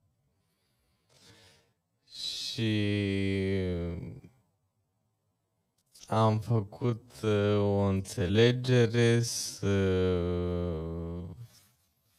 Și am făcut o înțelegere să